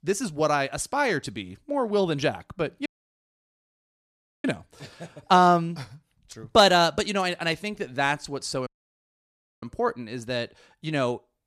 This is what I aspire to be more Will than Jack, but you know. Um True. But uh, but you know and, and I think that that's what's so important is that you know